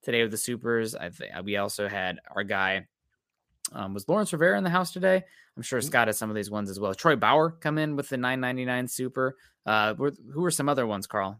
today with the Supers. I've, I We also had our guy um, was Lawrence Rivera in the house today. I'm sure Scott has some of these ones as well. Troy Bauer come in with the 999 Super. Uh, who are some other ones, Carl?